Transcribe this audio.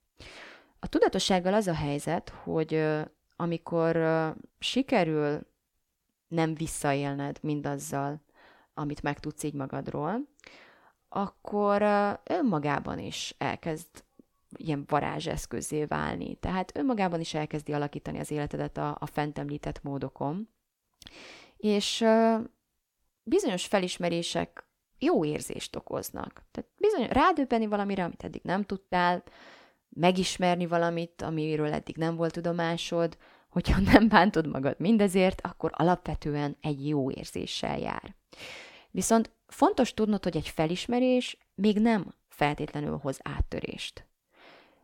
A tudatossággal az a helyzet, hogy amikor sikerül, nem visszaélned mindazzal, amit meg tudsz így magadról. Akkor önmagában is elkezd ilyen varázseszközé válni. Tehát önmagában is elkezdi alakítani az életedet a, a fent említett módokon. És uh, bizonyos felismerések jó érzést okoznak. Tehát bizony, rádöpeni valamire, amit eddig nem tudtál, megismerni valamit, amiről eddig nem volt tudomásod, hogyha nem bántod magad mindezért, akkor alapvetően egy jó érzéssel jár. Viszont fontos tudnod, hogy egy felismerés még nem feltétlenül hoz áttörést.